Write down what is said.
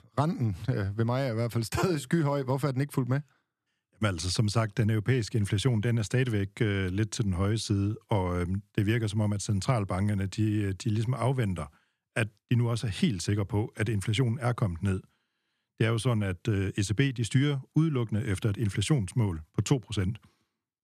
renten ved mig er i hvert fald stadig skyhøj. Hvorfor er den ikke fuldt med? Jamen altså, som sagt, den europæiske inflation den er stadigvæk lidt til den høje side, og det virker som om, at centralbankerne de, de ligesom afventer, at de nu også er helt sikre på, at inflationen er kommet ned. Det er jo sådan, at ECB de styrer udelukkende efter et inflationsmål på 2%,